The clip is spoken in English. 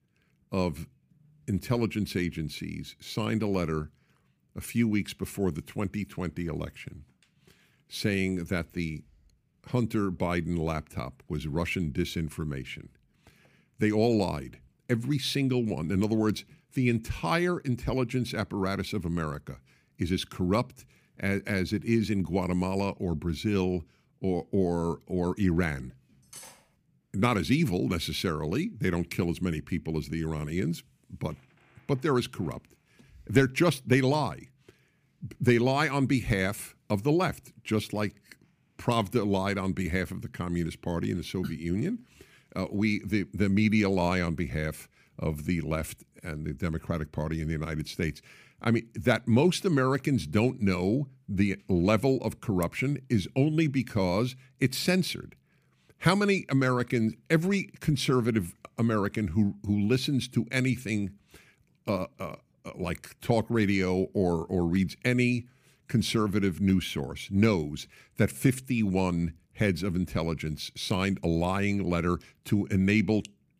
of intelligence agencies signed a letter a few weeks before the twenty twenty election saying that the Hunter Biden laptop was Russian disinformation. They all lied every single one, in other words, the entire intelligence apparatus of America is as corrupt as, as it is in Guatemala or brazil or or or Iran, not as evil necessarily they don 't kill as many people as the iranians but but they 're as corrupt they 're just they lie they lie on behalf of the left, just like Pravda lied on behalf of the Communist Party in the Soviet Union. Uh, we the, the media lie on behalf of the left and the Democratic Party in the United States. I mean, that most Americans don't know the level of corruption is only because it's censored. How many Americans, every conservative American who, who listens to anything uh, uh, like talk radio or or reads any Conservative news source knows that 51 heads of intelligence signed a lying letter to enable